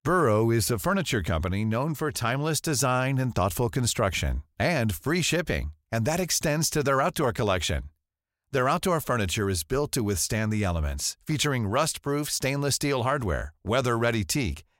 Burrow is a furniture company known for timeless design and thoughtful construction, and free shipping, and that extends to their outdoor collection. Their outdoor furniture is built to withstand the elements, featuring rust-proof stainless steel hardware, weather-ready teak,